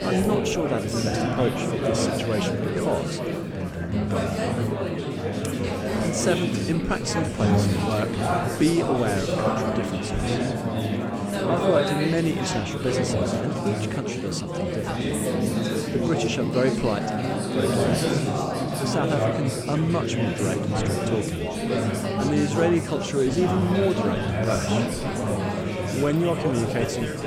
"I'm not sure that is the best approach for this situation because" boom, boom, boom, boom. And seventh, in practicing diplomacy at work, be aware of cultural differences. I've worked in many international businesses, and each country does something differently. The British are very polite and not very direct. The South Africans are much more direct and straight talking. And the Israeli culture is even more direct and brash. When you are communicating,